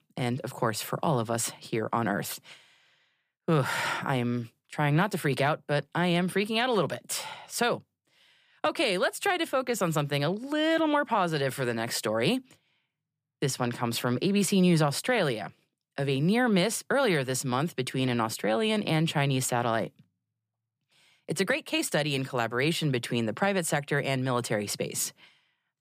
and of course, for all of us here on Earth. Ooh, I am trying not to freak out, but I am freaking out a little bit. So, Okay, let's try to focus on something a little more positive for the next story. This one comes from ABC News Australia of a near miss earlier this month between an Australian and Chinese satellite. It's a great case study in collaboration between the private sector and military space.